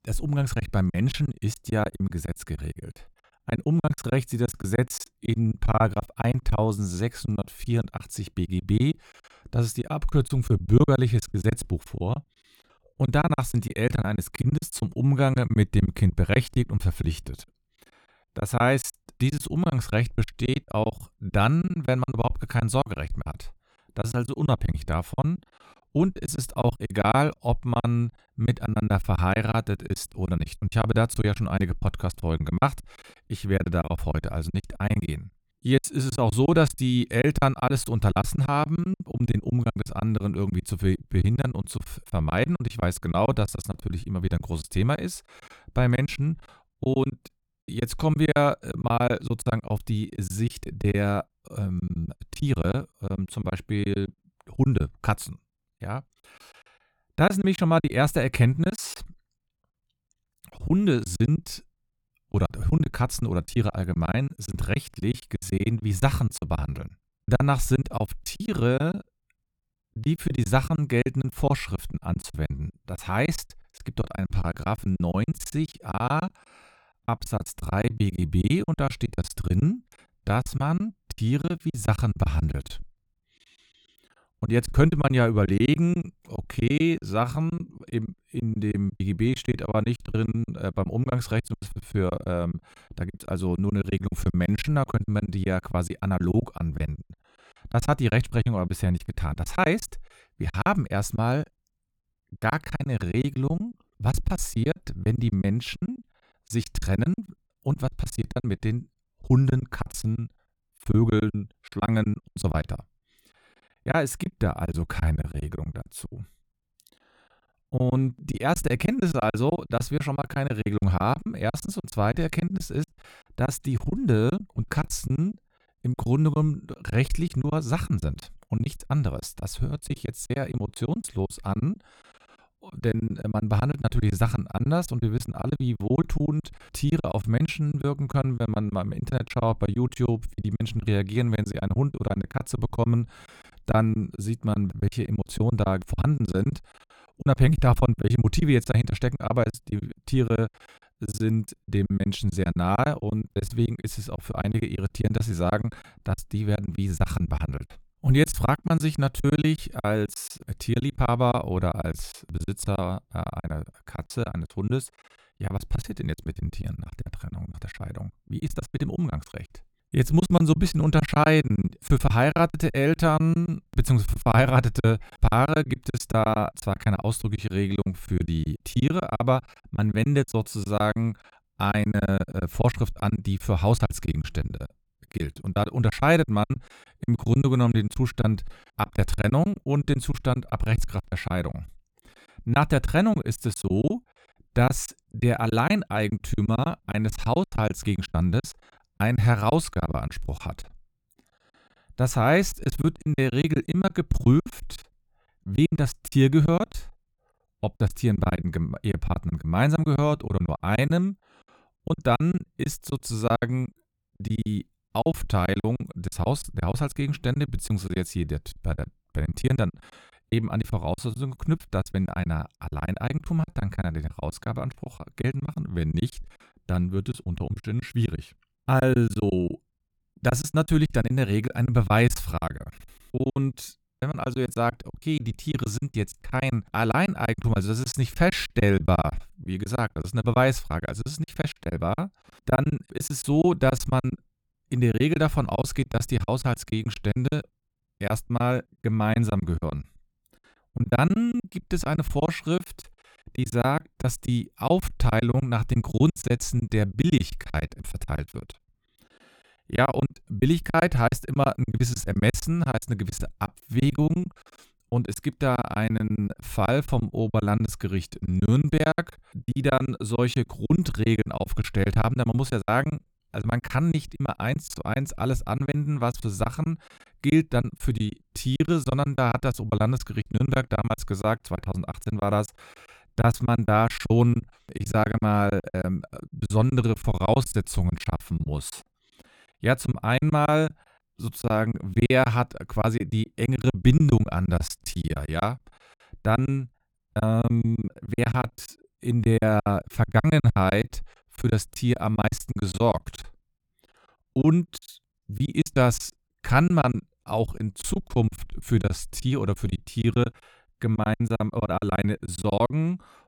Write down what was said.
das Umgangsrecht beim Menschen ist ja im Gesetz geregelt. Ein Umgangsrecht sieht das Gesetz in § 1684 BGB. Das ist die Abkürzung für Bürgerliches Gesetzbuch vor. Und danach sind die Eltern eines Kindes zum Umgang mit dem Kind berechtigt und verpflichtet. Das heißt, dieses Umgangsrecht besteht auch dann, wenn man überhaupt kein Sorgerecht mehr hat. Das ist also unabhängig davon. Und es ist auch egal, ob man miteinander verheiratet ist oder nicht. Und ich habe dazu ja schon einige Podcast-Folgen gemacht. Ich werde darauf heute also nicht eingehen. Jetzt ist es auch so, dass die Eltern alles zu unterlassen haben, um den Umgang des anderen irgendwie zu behindern und zu vermeiden. Und ich weiß genau, dass das natürlich immer wieder ein großes Thema ist bei Menschen. Und jetzt kommen wir mal sozusagen auf die Sicht der ähm, Tiere, ähm, zum Beispiel Hunde, Katzen. Ja, da ist nämlich schon mal die erste Erkenntnis, Hunde sind oder Hunde, Katzen oder Tiere allgemein sind rechtlich gesehen wie Sachen zu behandeln. Danach sind auf Tiere die für die Sachen geltenden Vorschriften anzuwenden. Das heißt, es gibt dort einen Paragraphen 90a Absatz 3 BGB und da steht das drin, dass man Tiere wie Sachen behandelt. Und jetzt könnte man ja überlegen, okay, Sachen, im, in dem BGB steht aber nicht drin äh, beim Umgangsrecht, zumindest für, für ähm, da gibt es also nur eine Regelung für Menschen, da könnte man die ja quasi analog anwenden. Das hat die Rechtsprechung aber bisher nicht getan. Das heißt, wir haben erstmal gar keine Regelung, was passiert, wenn die Menschen sich trennen und was passiert dann mit den Hunden, Katzen, Vögeln, Schlangen und so weiter. Ja, es gibt da also keine Regelung dazu. Und die erste Erkenntnis also, dass wir schon mal keine Regelung haben. Erstens und zweite Erkenntnis ist, dass die Hunde und Katzen im Grunde genommen rechtlich nur Sachen sind und nichts anderes. Das hört sich jetzt sehr emotionslos an, denn man behandelt natürlich Sachen anders und wir wissen alle, wie wohltuend Tiere auf Menschen wirken können, wenn man mal im Internet schaut, bei YouTube, wie die Menschen reagieren, wenn sie einen Hund oder eine Katze bekommen dann sieht man, welche Emotionen da vorhanden sind, unabhängig davon, welche Motive jetzt dahinter stecken. Aber es, die Tiere sind dem Menschen sehr nahe und deswegen ist es auch für einige irritierend, dass sie sagen, dass die werden wie Sachen behandelt. Und jetzt fragt man sich natürlich als Tierliebhaber oder als Besitzer einer Katze, eines Hundes, ja, was passiert denn jetzt mit den Tieren nach der Trennung, nach der Scheidung? Wie ist das mit dem Umgangsrecht? Jetzt muss man so ein bisschen unterscheiden. Für verheiratete Eltern bzw. für verheiratete Paare gibt es da zwar keine ausdrückliche Regelung für die Tiere, aber man wendet sozusagen eine Vorschrift an, die für Haushaltsgegenstände gilt. Und da unterscheidet man im Grunde genommen den Zustand ab der Trennung und den Zustand ab Rechtskraft der Scheidung. Nach der Trennung ist es so, dass der Alleineigentümer eines Haushaltsgegenstandes Herausgabeanspruch hat. Das heißt, es wird in der Regel immer geprüft, wem das Tier gehört, ob das Tier in beiden Ehepartnern gemeinsam gehört oder nur einem, und dann ist sozusagen die Aufteilung des Haus-, der Haushaltsgegenstände, beziehungsweise jetzt hier der, bei, der, bei den Tieren, dann eben an die Voraussetzung geknüpft, dass wenn einer Alleineigentum hat, dann kann er den Herausgabeanspruch geltend machen, wenn nicht, dann wird es unter Umständen schwierig. Also, das ist natürlich dann in der Regel eine Beweisfrage. Und wenn man also jetzt sagt, okay, die Tiere sind jetzt kein Alleineigentum, also das ist nicht feststellbar, wie gesagt, das ist eine Beweisfrage, also es ist nicht feststellbar, dann ist es so, dass man in der Regel davon ausgeht, dass die Haushaltsgegenstände erstmal gemeinsam gehören. Und dann gibt es eine Vorschrift. Die sagt, dass die Aufteilung nach den Grundsätzen der Billigkeit verteilt wird. Ja, und Billigkeit heißt immer ein gewisses Ermessen, heißt eine gewisse Abwägung. Und es gibt da einen Fall vom Oberlandesgericht Nürnberg, die dann solche Grundregeln aufgestellt haben. Denn man muss ja sagen, also man kann nicht immer eins zu eins alles anwenden, was für Sachen gilt dann für die Tiere, sondern da hat das Oberlandesgericht Nürnberg damals gesagt, 2018 war das dass man da schon, ich sage mal ähm, besondere Voraussetzungen schaffen muss. Ja zum einen mal sozusagen wer hat quasi die engere Bindung an das Tier ja? Dann ähm, wer hat in der Vergangenheit für das Tier am meisten gesorgt? Und wie ist das? kann man auch in Zukunft für das Tier oder für die Tiere, Gemeinsam oder alleine sorgen